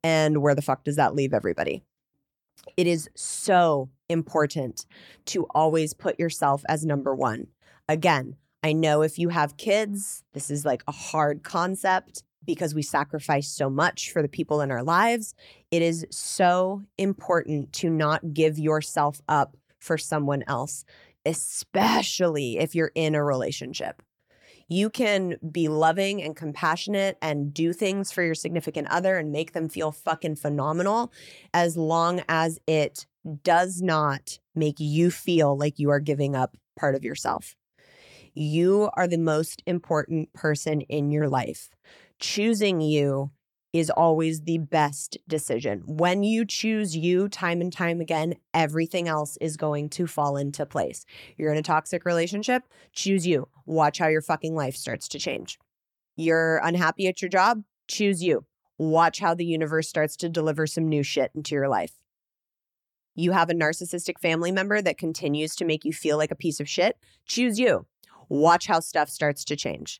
and where the fuck does that leave everybody it is so important to always put yourself as number 1 again i know if you have kids this is like a hard concept because we sacrifice so much for the people in our lives it is so important to not give yourself up for someone else Especially if you're in a relationship, you can be loving and compassionate and do things for your significant other and make them feel fucking phenomenal as long as it does not make you feel like you are giving up part of yourself. You are the most important person in your life. Choosing you. Is always the best decision. When you choose you time and time again, everything else is going to fall into place. You're in a toxic relationship? Choose you. Watch how your fucking life starts to change. You're unhappy at your job? Choose you. Watch how the universe starts to deliver some new shit into your life. You have a narcissistic family member that continues to make you feel like a piece of shit? Choose you. Watch how stuff starts to change